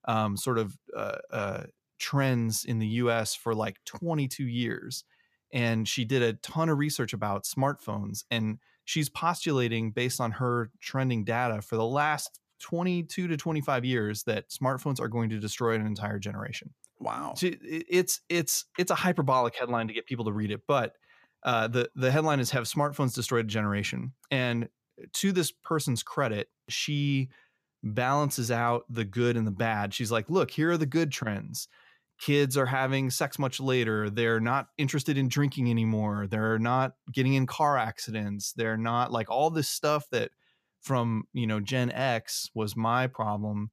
um, sort of uh, uh, trends in the us for like 22 years and she did a ton of research about smartphones and she's postulating based on her trending data for the last Twenty-two to twenty-five years that smartphones are going to destroy an entire generation. Wow! It's it's it's a hyperbolic headline to get people to read it, but uh, the the headline is "Have smartphones destroyed a generation?" And to this person's credit, she balances out the good and the bad. She's like, "Look, here are the good trends: kids are having sex much later, they're not interested in drinking anymore, they're not getting in car accidents, they're not like all this stuff that." From, you know, Gen X was my problem,